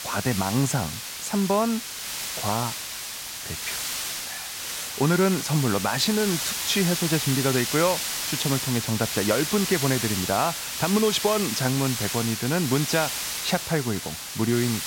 과대망상. 3번, 과 대표 네. 오늘은 선물로 맛있는 숙취 해소제 준비가 돼 있고요 추첨을 통해 정답자 10분께 보내드립니다 단문 50원 장문 100원이 드는 문자 샵8 9 1 0 무료인